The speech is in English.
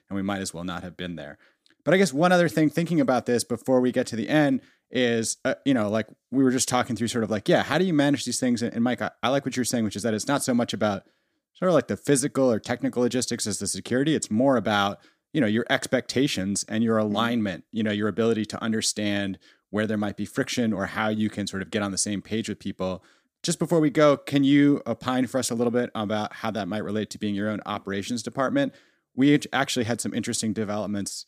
and we might as well not have been there. But I guess one other thing, thinking about this before we get to the end, is, uh, you know, like we were just talking through sort of like, yeah, how do you manage these things? And Mike, I, I like what you're saying, which is that it's not so much about sort of like the physical or technical logistics as the security. It's more about, you know, your expectations and your alignment, you know, your ability to understand where there might be friction or how you can sort of get on the same page with people just before we go can you opine for us a little bit about how that might relate to being your own operations department we actually had some interesting developments